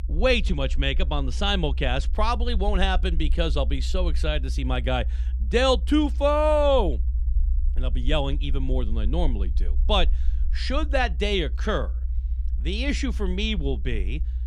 way too much makeup on the simulcast. Probably won't happen because I'll be so excited to see my guy, Del Tufo. And I'll be yelling even more than I normally do. But should that day occur, the issue for me will be